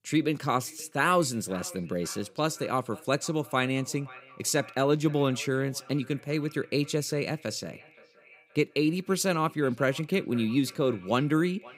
treatment costs thousands less than braces plus they offer flexible financing accept eligible insurance and you can pay with your hsa fsa Get 80% off your impression kit when you use code WONDERY